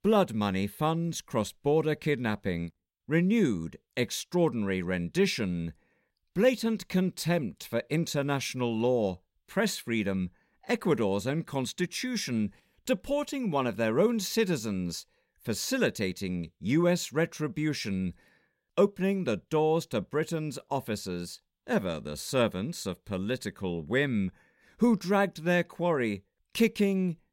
Blood money funds cross border kidnapping, renewed extraordinary rendition. Blatant contempt for international law, press freedom, Ecuador's own constitution, deporting one of their own citizens. Facilitating US retribution, opening the doors to Britain's officers, ever the servants of political whim, who dragged their quarry, kicking,